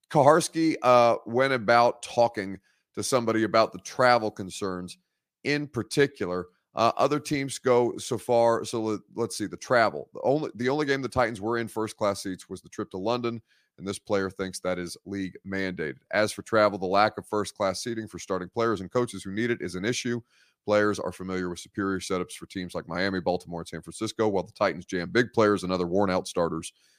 Kaharski uh, went about talking to somebody about the travel concerns in particular. Uh, other teams go so far. So le- let's see the travel. The only, the only game the Titans were in first class seats was the trip to London. And this player thinks that is league mandated. As for travel, the lack of first class seating for starting players and coaches who need it is an issue. Players are familiar with superior setups for teams like Miami, Baltimore, and San Francisco, while the Titans jam big players and other worn out starters